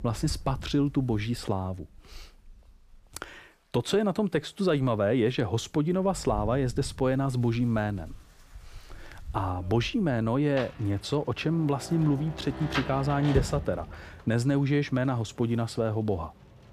vlastně spatřil tu boží slávu. To, co je na tom textu zajímavé, je, že hospodinova sláva je zde spojená s božím jménem. A boží jméno je něco, o čem vlastně mluví třetí přikázání desatera. Nezneužiješ jména hospodina svého boha.